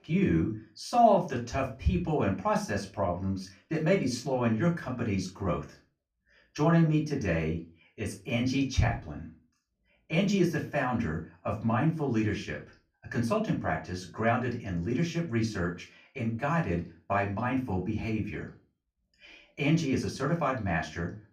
you solve the tough people and process problems that may be slowing your company's growth. Joining me today is Angie Chaplin. Angie is the founder of Mindful Leadership, a consulting practice grounded in leadership research and guided by mindful behavior. Angie is a certified master.